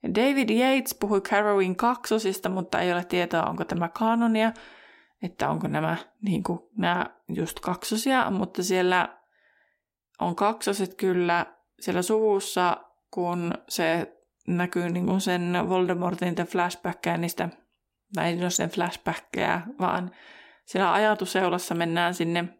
David Yates puhui Carrowin kaksosista, mutta ei ole tietoa, onko tämä kanonia, että onko nämä, niin kuin, nämä just kaksosia. Mutta siellä on kaksoset kyllä. Siellä suvussa, kun se näkyy niin kuin sen Voldemortin flashbackia, niin sitä, mä en sen flashbackia, vaan siellä ajatuseulassa mennään sinne